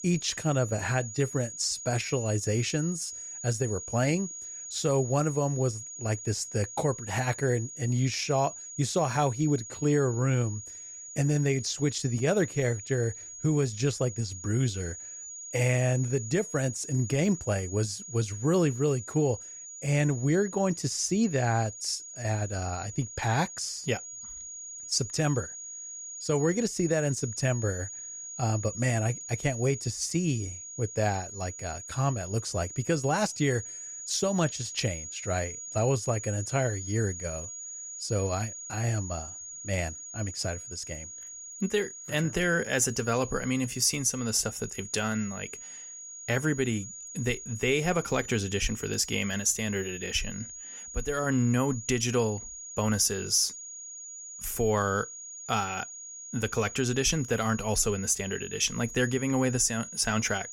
each kind of had different specializations as they were playing. So one of them was like this, the corporate hacker and, and you shot, you saw how he would clear a room and then they'd switch to the other character who was just like this bruiser. And the difference in gameplay was, was really, really cool. And we're going to see that at, uh, I think PAX. Yeah september so we're gonna see that in september um, but man I, I can't wait to see what that like uh, comment looks like because last year so much has changed right that was like an entire year ago so i i am uh, man i'm excited for this game and there, and there as a developer i mean if you've seen some of the stuff that they've done like everybody they they have a collector's edition for this game and a standard edition but there are no digital bonuses for uh, the collector's edition that aren't also in the standard edition, like they're giving away the sound soundtrack